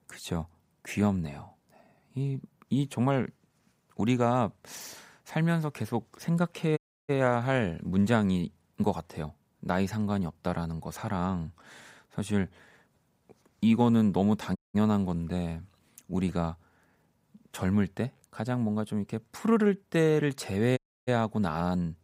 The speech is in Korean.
그죠 귀엽네요. 이, 이 정말 우리가 살면서 계속 생각해야 할 문장인 것 같아요. 나이 상관이 없다라는 거. 사랑 사실 이거는 너무 당연한 건데 우리가 젊을 때 가장 뭔가 좀 이렇게 푸르를 때를 제외하고 난